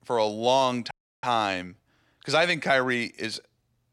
for a long time. Because I think Kyrie is